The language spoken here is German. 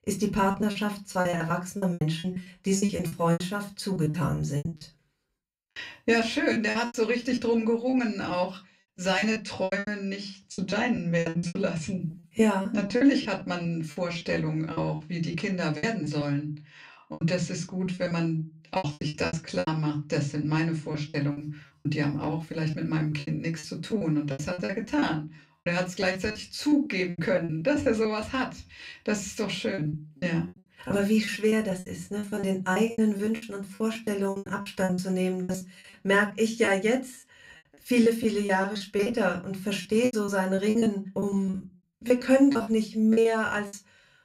ist die Partnerschaft zweier erwachsener Menschen, die sich in Freundschaft zugetan sind. Ja, schön. Der hat so richtig drum gerungen, auch seine Träume nicht zu deinen werden zu lassen. Ja. Natürlich hat man Vorstellungen auch, wie die Kinder werden sollen. Und das ist gut, wenn man auch sich das klar macht. Das sind meine Vorstellungen. Und die haben auch vielleicht mit meinem Kind nichts zu tun. Und das hat er getan. Und er hat es gleichzeitig zugeben können, dass er sowas hat. Das ist doch schön. Ja. Aber wie schwer das ist, ne, von den eigenen Wünschen und Vorstellungen Abstand zu nehmen, das merke ich ja jetzt viele, viele Jahre später und verstehe so sein Ringen um, wir können doch nicht mehr als